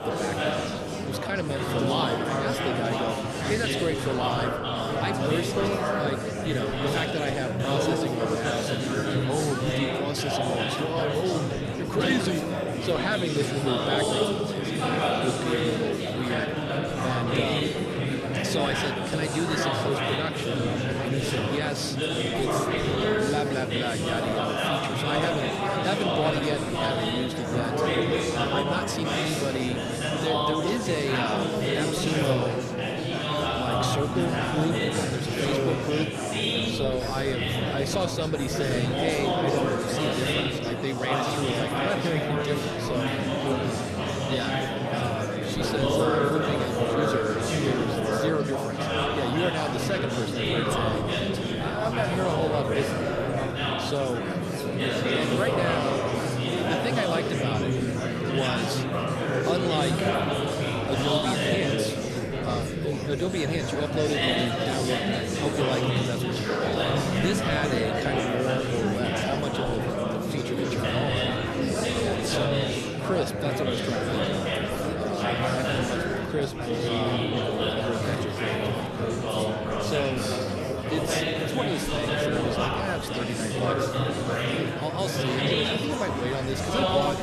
the background. And it was kind of meant for live. And I asked the guy, I go, hey, that's great for live. I personally like, you know, the fact that I have processing on now, some people are like, oh, you do processing while it's live. Oh, you're crazy. So having this remove background noise would be a little weird. And um so i said can i do this in post-production and he said yes it's blah blah blah yada yada feature so i haven't haven't bought it yet and haven't used it yet uh, i've not seen anybody there there is a uh, appsumo like circle group and there's a facebook group so i have i saw somebody saying hey i don't see a difference like they ran it through and like i'm not hearing any difference so uh yeah uh, she says, uh, I'm hoping it was user, but there was zero difference. Yeah, you are now the second person I've heard say, I- I'm not hearing a whole lot of different. So, you know, and right now, the the thing I liked about it was unlike Adobe Enhance, uh, in Adobe Enhance, you upload it and you download it and they hope you like it because that's what you got. This had a kind of more or less, how much of the, the feature to turn on. And so, Crisp, that's what I was trying to think of. Um, I haven't had much with crisp. Um, and the Roadcaster Pro was much better. Yeah, so it's it's one of those things. And I was like, ah, it's thirty nine bucks. Uh, I'll, I'll see. I'm gonna. I think I might wait on this because i bought.